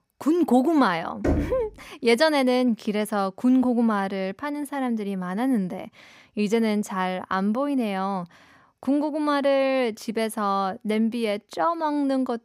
군고구마요. 예전에는 길에서 군고구마를 파는 사람들이 많았는데 이제는 잘 안보이네요. 군고구마를 집에서 냄비에 쪄 먹는